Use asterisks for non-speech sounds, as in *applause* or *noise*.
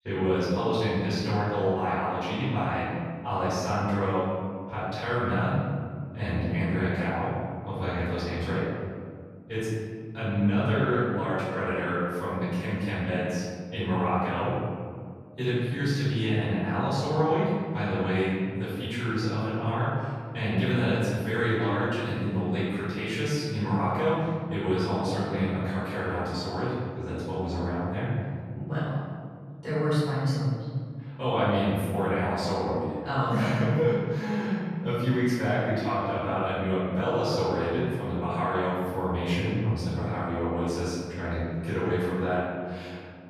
it was published in historical biology by alessandro paterna and andrea cow hopefully i got those names right it's another large predator from the kem kem beds in morocco it appears to be an allosauroid by the way the features of it are and given that it's very large and in the late Cretaceous in Morocco, it was almost certainly a Carcharodontosaurid, because that's what was around there. Well, there were spinosaurs. Oh, I mean for an allosauroid. Oh, okay. *laughs* *laughs* a few weeks back we talked about a new abellosaurid from the Bahario Formation. almost said Bahario Oasis, I'm trying to get away from that.